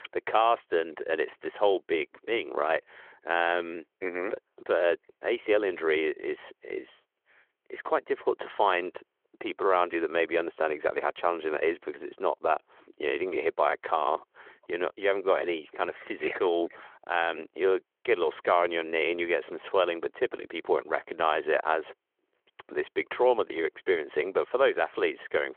the cast and and it's this whole big thing right um, mm-hmm. but, but ACL injury is is is quite difficult to find people around you that maybe understand exactly how challenging that is because it's not that you know you didn't get hit by a car you know you haven't got any kind of physical um you'll get a little scar on your knee and you get some swelling but typically people won't recognize it as this big trauma that you're experiencing but for those athletes going